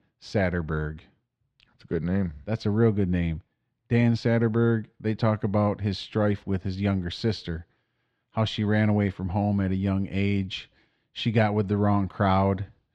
Satterberg. That's a good name. That's a real good name. Dan Satterberg, they talk about his strife with his younger sister, how she ran away from home at a young age, she got with the wrong crowd.